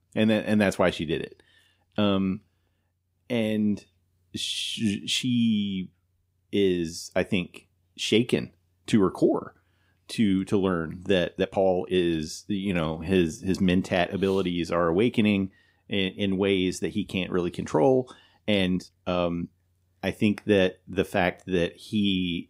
and then, and that's why she did it. Um, and sh- she is, I think, shaken to her core to to learn that that Paul is, you know, his his mentat abilities are awakening. In, in ways that he can't really control. And, um, I think that the fact that he